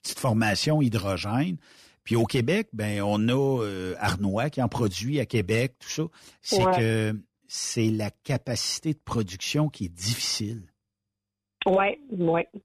formation hydrogène. Puis au Québec, ben on a euh, Arnois qui en produit à Québec, tout ça. C'est ouais. que c'est la capacité de production qui est difficile. Ouais, oui.